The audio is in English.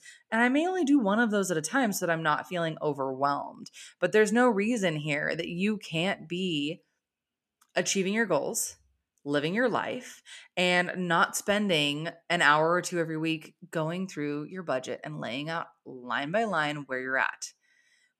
And I may only do one of those at a time so that I'm not feeling overwhelmed. But there's no reason here that you can't be achieving your goals, living your life, and not spending an hour or two every week going through your budget and laying out line by line where you're at.